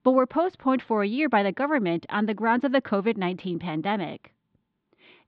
but were postponed for a year by the government on the grounds of the COVID-19 pandemic.